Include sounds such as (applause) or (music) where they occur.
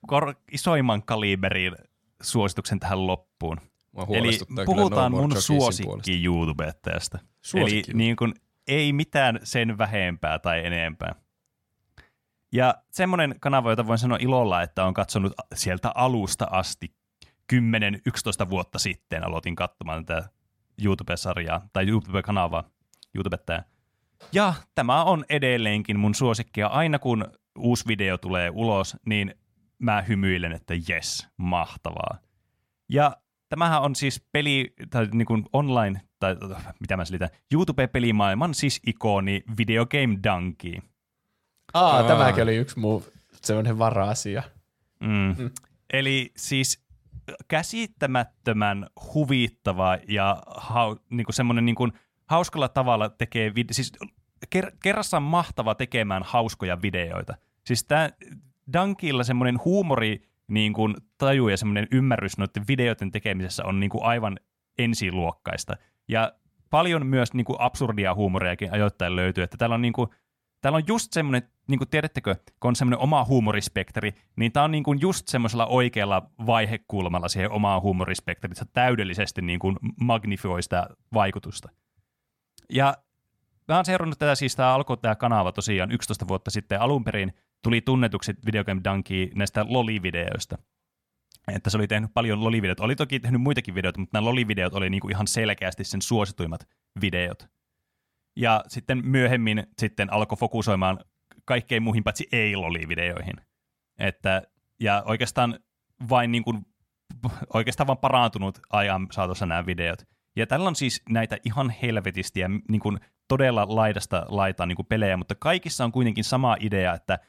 kor- isoimman kaliberin suosituksen tähän loppuun. Eli puhutaan no mun youtube YouTubettajasta. Eli niin kun, ei mitään sen vähempää tai enempää. Ja semmoinen kanava, jota voin sanoa ilolla, että olen katsonut sieltä alusta asti 10-11 vuotta sitten aloitin katsomaan tätä YouTube-sarjaa tai YouTube-kanavaa YouTubettajaa. Ja tämä on edelleenkin mun suosikkia, aina kun uusi video tulee ulos, niin mä hymyilen, että yes mahtavaa. Ja tämähän on siis peli, tai niin kuin online, tai mitä mä selitän, YouTube-pelimaailman siis ikoni, Video Game Donkey. Aa, ah. tämäkin oli yksi mun semmoinen vara-asia. Mm. (hys) Eli siis käsittämättömän huvittava ja semmoinen niin kuin Hauskalla tavalla tekee, siis on mahtava tekemään hauskoja videoita. Siis tämä Dunkilla semmoinen huumori, niin kuin taju ja semmoinen ymmärrys noiden videoiden tekemisessä on niin aivan ensiluokkaista. Ja paljon myös niin kuin absurdia huumoriakin ajoittain löytyy, että täällä on niin kuin, on just semmoinen, niin kuin tiedättekö, kun on semmoinen oma huumorispektri, niin tämä on niin kuin just semmoisella oikealla vaihekulmalla siihen omaan huumorispektariin, täydellisesti niin kuin magnifioi vaikutusta. Ja mä oon seurannut tätä, siis tämä alkoi tämä kanava tosiaan 11 vuotta sitten. Alun perin tuli tunnetuksi Video Game näistä lolivideoista. Että se oli tehnyt paljon lolivideoita. Oli toki tehnyt muitakin videoita, mutta nämä lolivideot oli niinku ihan selkeästi sen suosituimmat videot. Ja sitten myöhemmin sitten alkoi fokusoimaan kaikkein muihin paitsi ei-lolivideoihin. Että, ja oikeastaan vain, niinku, oikeastaan vain parantunut ajan saatossa nämä videot ja Tällä on siis näitä ihan helvetistiä, niin kuin todella laidasta laitaa niin pelejä, mutta kaikissa on kuitenkin sama idea, että